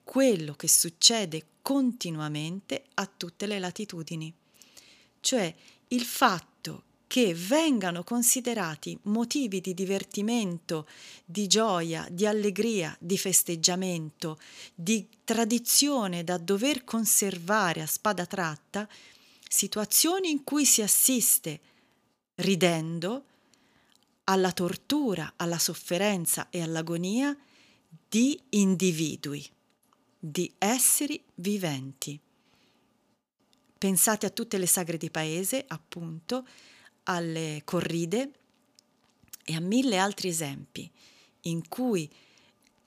quello che succede continuamente a tutte le latitudini, cioè il fatto che che vengano considerati motivi di divertimento, di gioia, di allegria, di festeggiamento, di tradizione da dover conservare a spada tratta, situazioni in cui si assiste, ridendo, alla tortura, alla sofferenza e all'agonia di individui, di esseri viventi. Pensate a tutte le sagre di paese, appunto alle corride e a mille altri esempi in cui